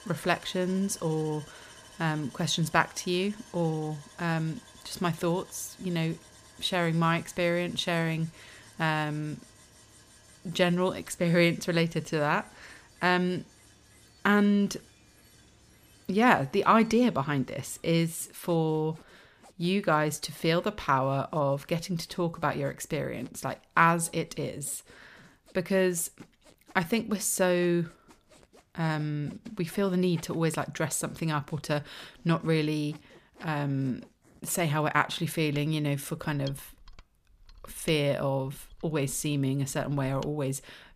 reflections or um, questions back to you or um, just my thoughts, you know, sharing my experience, sharing. Um, General experience related to that. Um, and yeah, the idea behind this is for you guys to feel the power of getting to talk about your experience, like as it is. Because I think we're so, um, we feel the need to always like dress something up or to not really um, say how we're actually feeling, you know, for kind of fear of always seeming a certain way or always